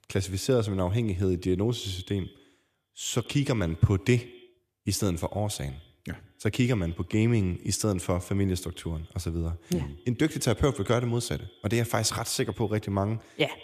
klassificeret som en afhængighed i dit diagnosesystem, så kigger man på det i stedet for årsagen. Ja. Så kigger man på gaming i stedet for familiestrukturen osv. Ja. En dygtig terapeut vil gøre det modsatte, og det er jeg faktisk ret sikker på, at rigtig mange ja.